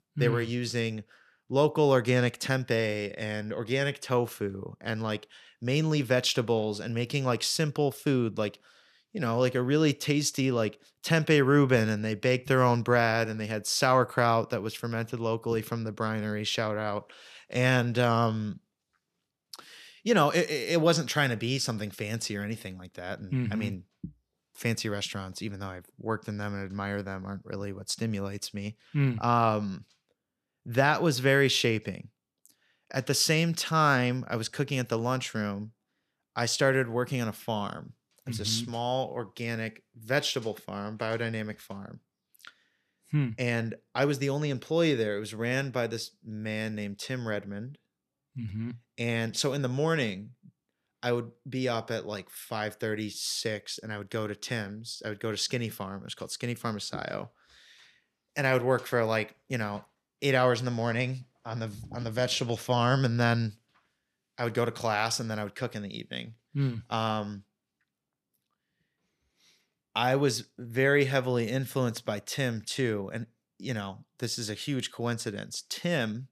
they mm. were using local organic tempeh and organic tofu and like mainly vegetables and making like simple food like you know like a really tasty like tempeh reuben and they baked their own bread and they had sauerkraut that was fermented locally from the brinery shout out and um you know it, it wasn't trying to be something fancy or anything like that and mm-hmm. i mean fancy restaurants even though i've worked in them and admire them aren't really what stimulates me mm. um that was very shaping at the same time i was cooking at the lunchroom i started working on a farm it's mm-hmm. a small organic vegetable farm, biodynamic farm. Hmm. And I was the only employee there. It was ran by this man named Tim Redmond. Mm-hmm. And so in the morning I would be up at like five 36 and I would go to Tim's. I would go to skinny farm. It was called skinny farm. Masayo. And I would work for like, you know, eight hours in the morning on the, on the vegetable farm. And then I would go to class and then I would cook in the evening. Hmm. Um, I was very heavily influenced by Tim too. And, you know, this is a huge coincidence. Tim